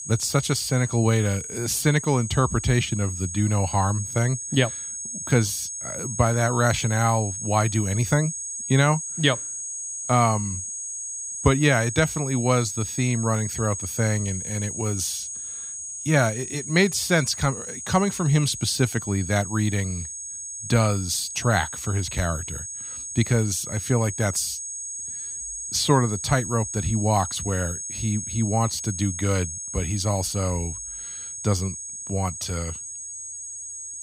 that's such a cynical way to a cynical interpretation of the do no harm thing yep because by that rationale why do anything you know yep um but yeah it definitely was the theme running throughout the thing and and it was yeah it, it made sense com- coming from him specifically that reading does track for his character because i feel like that's Sort of the tightrope that he walks where he, he wants to do good, but he's also doesn't want to